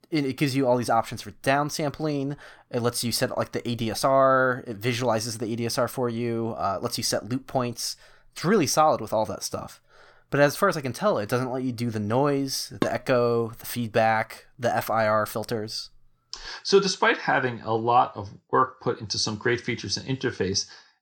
it gives you all these options for downsampling. It lets you set like the ADSR. It visualizes the ADSR for you. Uh, it lets you set loop points. It's really solid with all that stuff. But as far as I can tell, it doesn't let you do the noise, the echo, the feedback, the FIR filters. So despite having a lot of work put into some great features and interface,